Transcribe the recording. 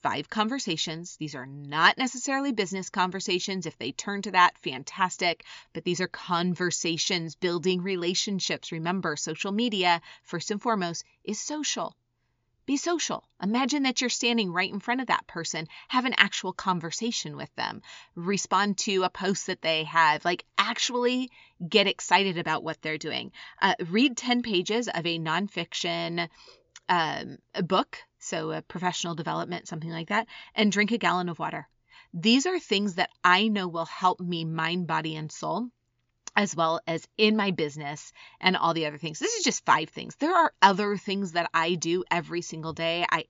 five conversations these are not necessarily business conversations if they turn to that fantastic but these are conversations building relationships remember social media first and foremost is social be social. Imagine that you're standing right in front of that person. Have an actual conversation with them. Respond to a post that they have, like, actually get excited about what they're doing. Uh, read 10 pages of a nonfiction um, a book, so a professional development, something like that, and drink a gallon of water. These are things that I know will help me, mind, body, and soul. As well as in my business and all the other things. This is just five things. There are other things that I do every single day. I